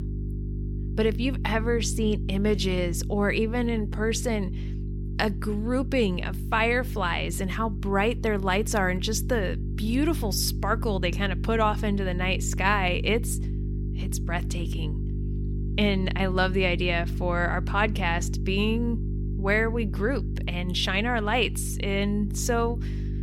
but if you've ever seen images or even in person a grouping of fireflies and how bright their lights are and just the beautiful sparkle they kind of put off into the night sky it's it's breathtaking and i love the idea for our podcast being where we group and shine our lights and so